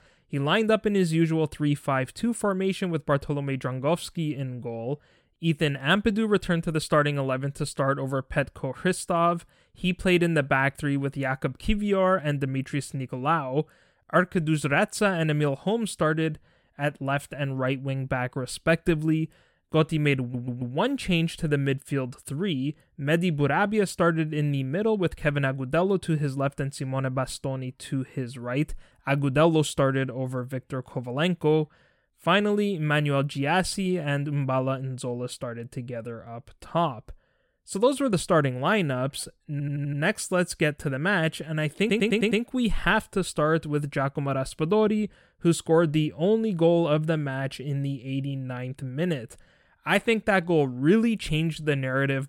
he lined up in his usual 3-5-2 formation with Bartolome Drangowski in goal ethan ampedu returned to the starting 11 to start over petko hristov he played in the back three with jakub kiviar and dimitris nikolau arkaduz and emil holm started at left and right wing back respectively Gotti made one change to the midfield three. Mehdi Burabia started in the middle with Kevin Agudello to his left and Simone Bastoni to his right. Agudello started over Viktor Kovalenko. Finally, Manuel Giassi and Umbala Nzola started together up top. So those were the starting lineups. Next, let's get to the match, and I think we have to start with Giacomo Raspadori, who scored the only goal of the match in the 89th minute. I think that goal really changed the narrative